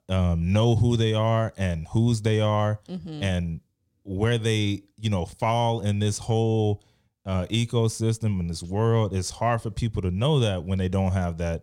um, know who they are and whose they are. Mm-hmm. And where they, you know, fall in this whole, uh, ecosystem in this world, it's hard for people to know that when they don't have that